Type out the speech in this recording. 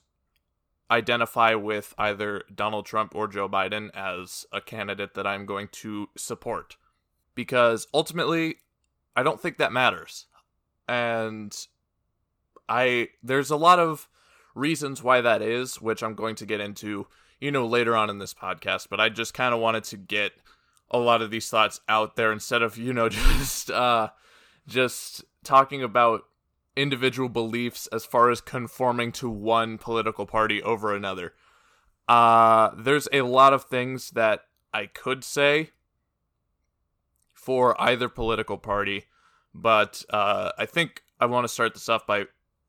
identify with either Donald Trump or Joe Biden as a candidate that I'm going to support because ultimately I don't think that matters. And I there's a lot of reasons why that is which I'm going to get into you know later on in this podcast but I just kind of wanted to get a lot of these thoughts out there instead of you know just uh just talking about individual beliefs as far as conforming to one political party over another. Uh there's a lot of things that I could say for either political party but uh I think I want to start this off by